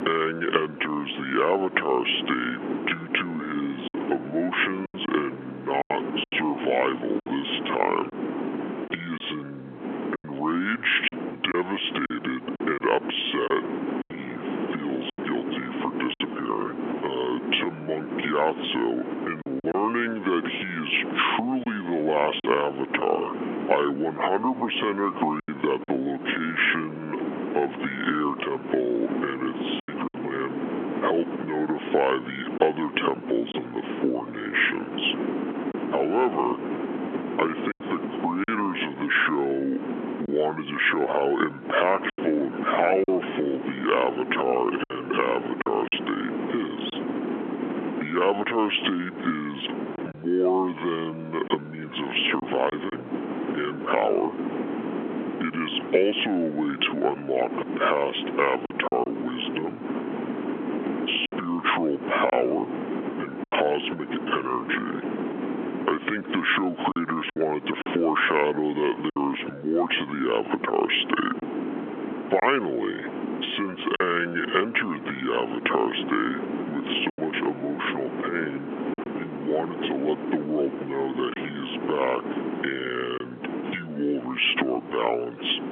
enters the Avatar state due to his emotions and not survival this time. He is enraged, devastated, and upset. He feels guilty for disappearing. Uh, to Monk Yatso, in learning that he is truly the last Avatar, I 100% agree that the location of the Air Temple and its sacred land help notify the other temples in the four nations. However, I think the creators of the show wanted to show how impactful and powerful the Avatar and Avatar State is. The Avatar State is more than a means of surviving and power it is also a way to unlock past avatar wisdom spiritual power and cosmic energy i think the show creators wanted to foreshadow that there is more to the avatar state finally since ang entered the avatar state with so much emotional pain he wanted to let the world know that he is back and he will restore balance